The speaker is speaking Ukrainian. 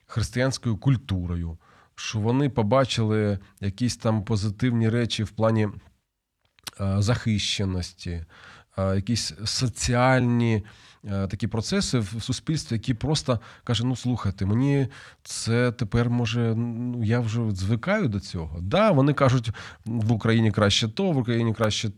християнською культурою, що вони побачили якісь там позитивні речі в плані захищеності, якісь соціальні такі процеси в суспільстві, які просто кажуть: ну, слухайте, мені це тепер може, ну, я вже звикаю до цього. Так, да, вони кажуть: в Україні краще то, в Україні краще